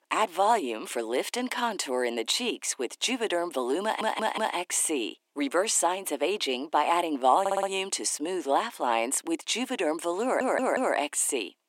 Add volume for lift and contour in the cheeks with Juvederm Voluma XC. Reverse signs of aging by adding volume to smooth laugh lines with Juvederm Volure XC.